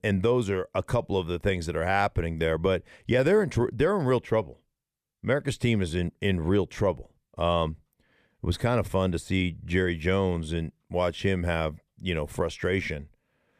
and those are a couple of the things that are happening there. But yeah, they're in tr- they're in real trouble. America's team is in, in real trouble. Um, it was kind of fun to see Jerry Jones and watch him have you know frustration.